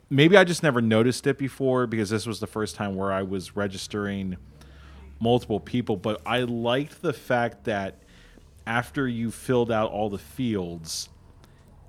maybe I just never noticed it before because this was the first time where I was registering multiple people, but I liked the fact that after you filled out all the fields,